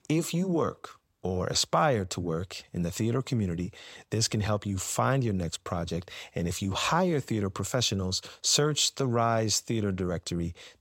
If you work, or aspire to work in the theater community, this can help you find your next project. And if you hire theater professionals, search the Rise Theater directory